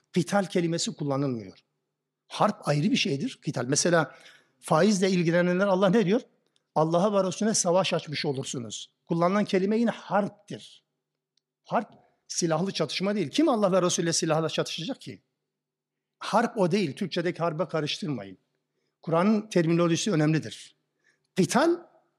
Kital kelimesi kullanılmıyor. Harp ayrı bir şeydir. Kital. Mesela Faizle ilgilenenler Allah ne diyor? Allah'a ve Resulüne savaş açmış olursunuz. Kullanılan kelime yine harptir. Harp, silahlı çatışma değil. Kim Allah ve Resulü silahla çatışacak ki? Harp o değil. Türkçedeki harba karıştırmayın. Kur'an'ın terminolojisi önemlidir. Gital,